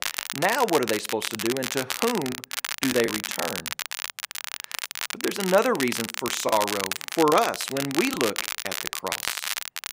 Now what are they supposed to do? and to whom do they return? But there's another reason for sorrow for us when we look at the cross.